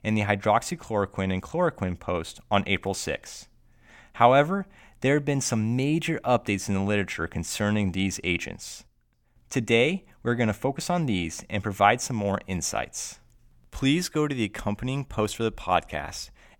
and the hydroxychloroquine and chloroquine post on April 6th. However, there have been some major updates in the literature concerning these agents. Today, we're going to focus on these and provide some more insights. Please go to the accompanying post for the podcast,